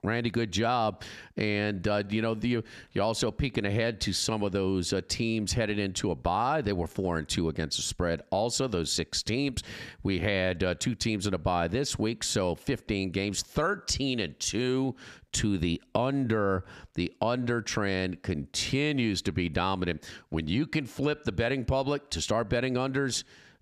Randy, good job and uh, you know the, you're also peeking ahead to some of those uh, teams headed into a buy they were four and two against the spread also those six teams we had uh, two teams in a buy this week so 15 games 13 and two to the under the under trend continues to be dominant when you can flip the betting public to start betting unders